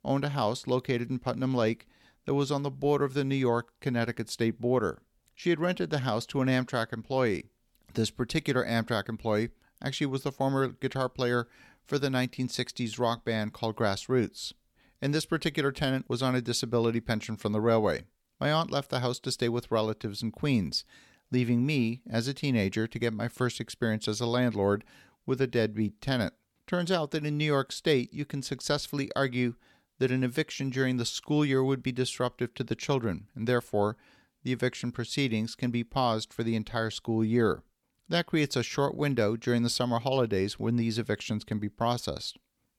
owned a house located in Putnam Lake that was on the border of the New York Connecticut state border. She had rented the house to an Amtrak employee. This particular Amtrak employee actually was the former guitar player for the 1960s rock band called Grassroots, and this particular tenant was on a disability pension from the railway. My aunt left the house to stay with relatives in Queens, leaving me, as a teenager, to get my first experience as a landlord with a deadbeat tenant. Turns out that in New York State, you can successfully argue. That an eviction during the school year would be disruptive to the children, and therefore the eviction proceedings can be paused for the entire school year. That creates a short window during the summer holidays when these evictions can be processed.